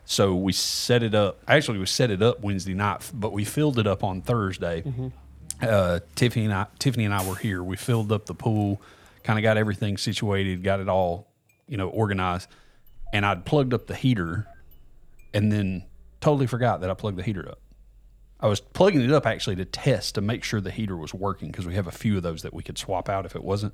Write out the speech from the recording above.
So we set it up. Actually, we set it up Wednesday night, but we filled it up on Thursday. Mm-hmm. Uh, Tiffany and I, Tiffany and I were here. We filled up the pool. Kind of got everything situated, got it all, you know, organized. And I'd plugged up the heater, and then totally forgot that I plugged the heater up. I was plugging it up actually to test to make sure the heater was working because we have a few of those that we could swap out if it wasn't.